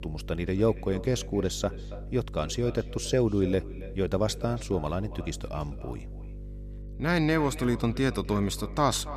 niiden joukkojen keskuudessa, jotka on sijoitettu seuduille, joita vastaan suomalainen tykistö ampui. Näin Neuvostoliiton tietotoimisto taas